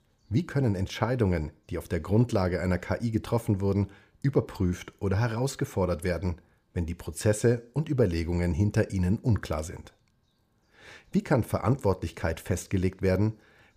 Wie können Entscheidungen, die auf der Grundlage einer KI getroffen wurden, überprüft oder herausgefordert werden, wenn die Prozesse und Überlegungen hinter ihnen unklar sind? Wie kann Verantwortlichkeit festgelegt werden,